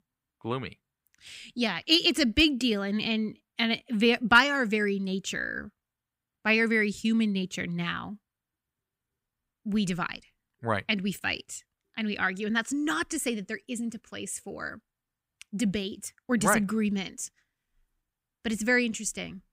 gloomy yeah it, it's a big deal and and and it, by our very nature by our very human nature now we divide right and we fight and we argue and that's not to say that there isn't a place for debate or disagreement right. but it's very interesting